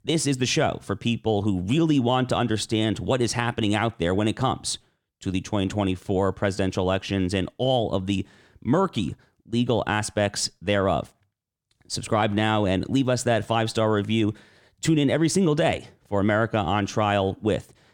This is the show for people who really want to understand what is happening out there when it comes to the 2024 presidential elections and all of the murky legal aspects thereof. Subscribe now and leave us that five star review. Tune in every single day for America on Trial with